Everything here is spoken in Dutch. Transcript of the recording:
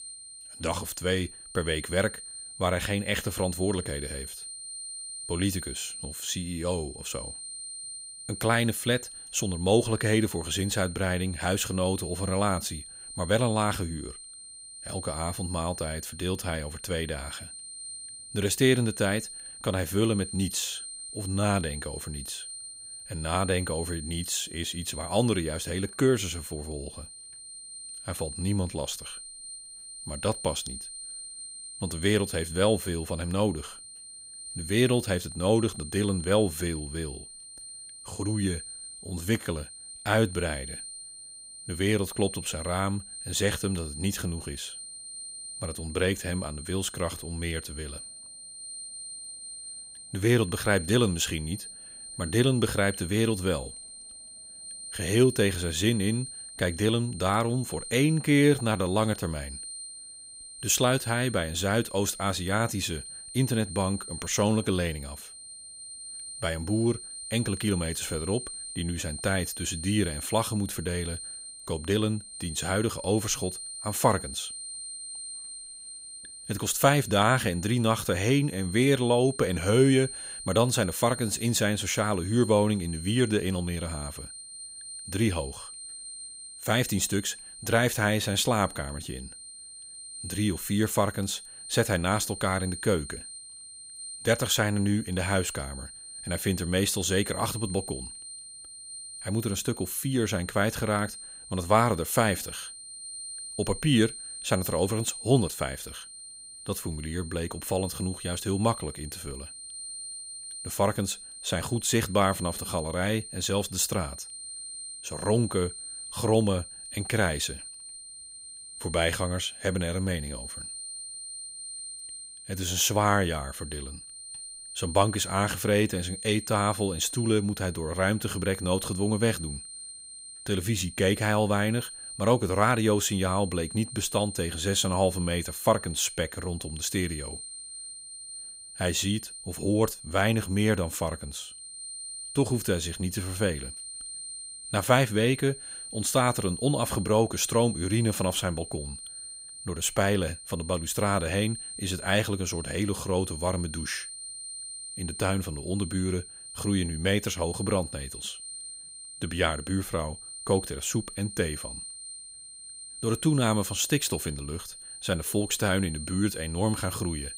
Een dag of twee per week werk, waar hij geen echte verantwoordelijkheden heeft. Politicus of CEO of zo. Een kleine flat zonder mogelijkheden voor gezinsuitbreiding, huisgenoten of een relatie, maar wel een lage huur. Elke avondmaaltijd verdeelt hij over twee dagen. De resterende tijd kan hij vullen met niets. Of nadenken over niets. En nadenken over niets is iets waar anderen juist hele cursussen voor volgen. Hij valt niemand lastig. Maar dat past niet. Want de wereld heeft wel veel van hem nodig. De wereld heeft het nodig dat Dylan wel veel wil: groeien, ontwikkelen, uitbreiden. De wereld klopt op zijn raam en zegt hem dat het niet genoeg is. Maar het ontbreekt hem aan de wilskracht om meer te willen. De wereld begrijpt Dillen misschien niet, maar Dillen begrijpt de wereld wel. Geheel tegen zijn zin in kijkt Dillen daarom voor één keer naar de lange termijn. Dus sluit hij bij een Zuidoost-Aziatische internetbank een persoonlijke lening af. Bij een boer enkele kilometers verderop, die nu zijn tijd tussen dieren en vlaggen moet verdelen, koopt Dillen diens huidige overschot aan varkens. Het kost vijf dagen en drie nachten heen en weer lopen en heuen, maar dan zijn de varkens in zijn sociale huurwoning in de Wierde in Almerehaven. Drie hoog. Vijftien stuks drijft hij zijn slaapkamertje in. Drie of vier varkens zet hij naast elkaar in de keuken. Dertig zijn er nu in de huiskamer en hij vindt er meestal zeker acht op het balkon. Hij moet er een stuk of vier zijn kwijtgeraakt, want het waren er vijftig. Op papier zijn het er overigens honderdvijftig. Dat formulier bleek opvallend genoeg juist heel makkelijk in te vullen. De varkens zijn goed zichtbaar vanaf de galerij en zelfs de straat. Ze ronken, grommen en krijzen. Voorbijgangers hebben er een mening over. Het is een zwaar jaar voor Dillen. Zijn bank is aangevreten en zijn eettafel en stoelen moet hij door ruimtegebrek noodgedwongen wegdoen de televisie keek hij al weinig. Maar ook het radiosignaal bleek niet bestand tegen 6,5 meter varkensspek rondom de stereo. Hij ziet of hoort weinig meer dan varkens. Toch hoeft hij zich niet te vervelen. Na vijf weken ontstaat er een onafgebroken stroom urine vanaf zijn balkon. Door de spijlen van de balustrade heen is het eigenlijk een soort hele grote warme douche. In de tuin van de onderburen groeien nu metershoge brandnetels. De bejaarde buurvrouw kookt er soep en thee van. Door de toename van stikstof in de lucht zijn de volkstuinen in de buurt enorm gaan groeien.